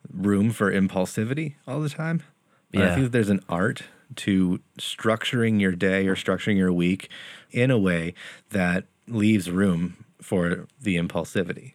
Room for impulsivity all the time. But yeah. I think there's an art to structuring your day or structuring your week in a way that leaves room for the impulsivity.